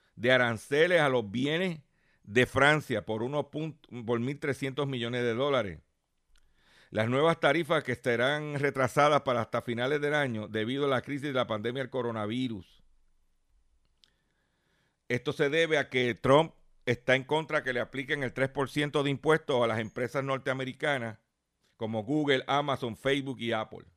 de aranceles a los bienes de Francia por 1. 1.300 millones de dólares. Las nuevas tarifas que estarán retrasadas para hasta finales del año debido a la crisis de la pandemia del coronavirus. Esto se debe a que Trump está en contra de que le apliquen el 3% de impuestos a las empresas norteamericanas como Google, Amazon, Facebook y Apple.